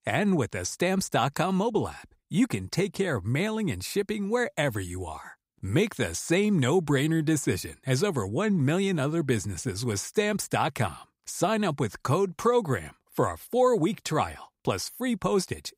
And with the Stamps.com mobile app, you can take care of mailing and shipping wherever you are. Make the same no brainer decision as over 1 million other businesses with Stamps.com. Sign up with Code Program for a four week trial, plus free postage